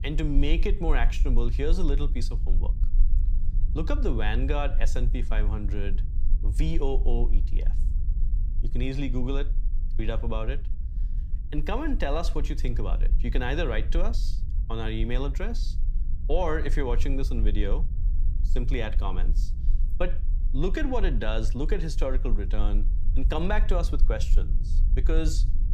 And to make it more actionable, here's a little piece of homework: Look up the Vanguard S&P 500 VOO ETF. You can easily Google it, read up about it, and come and tell us what you think about it. You can either write to us on our email address. Or if you're watching this on video, simply add comments. But look at what it does, look at historical return, and come back to us with questions because